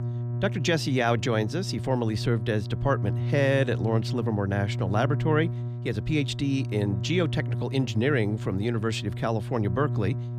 Dr. Jesse Yao joins us. He formerly served as department head at Lawrence Livermore National Laboratory. He has a PhD in geotechnical engineering from the University of California, Berkeley.